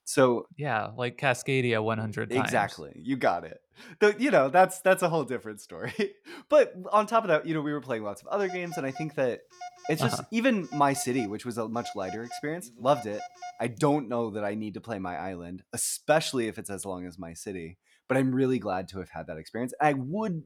So, yeah, like Cascadia One hundred exactly. Times. You got it. The, you know, that's that's a whole different story. But on top of that, you know we were playing lots of other games, and I think that it's uh-huh. just even my city, which was a much lighter experience, loved it i don't know that i need to play my island especially if it's as long as my city but i'm really glad to have had that experience i would